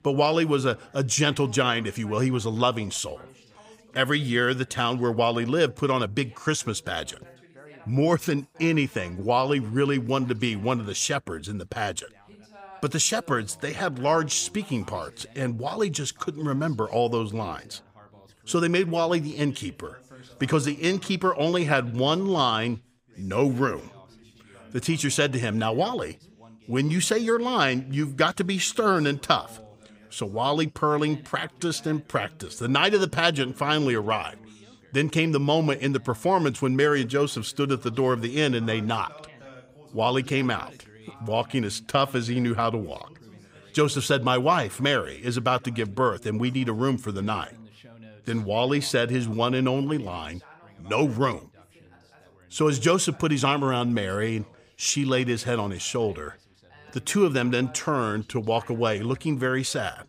But Wally was a, a gentle giant, if you will. He was a loving soul. Every year, the town where Wally lived put on a big Christmas pageant. More than anything, Wally really wanted to be one of the shepherds in the pageant. But the shepherds, they had large speaking parts, and Wally just couldn't remember all those lines. So they made Wally the innkeeper because the innkeeper only had one line no room the teacher said to him now wally when you say your line you've got to be stern and tough so wally perling practiced and practiced. the night of the pageant finally arrived then came the moment in the performance when mary and joseph stood at the door of the inn and they knocked wally came out walking as tough as he knew how to walk joseph said my wife mary is about to give birth and we need a room for the night. Then Wally said his one and only line no room. So, as Joseph put his arm around Mary and she laid his head on his shoulder, the two of them then turned to walk away, looking very sad.